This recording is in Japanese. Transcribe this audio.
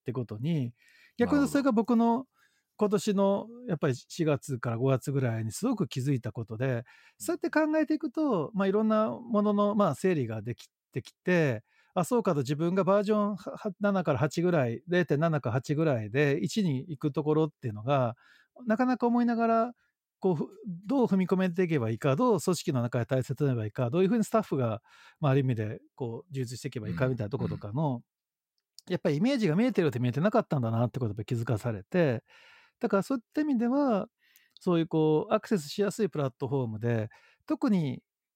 てことに、逆にそれが僕の今年のやっぱり4月から5月ぐらいにすごく気づいたことでそうやって考えていくと、まあ、いろんなもののまあ整理ができてきてあそうかと自分がバージョン7から8ぐらい0.7から8ぐらいで1に行くところっていうのがなかなか思いながらこうどう踏み込めていけばいいかどう組織の中で大切になればいいかどういうふうにスタッフが、まあ、ある意味でこう充実していけばいいかみたいなとことかのやっぱりイメージが見えてるよて見えてなかったんだなってことで気づかされて。だからそういった意味ではそういう,こうアクセスしやすいプラットフォームで特に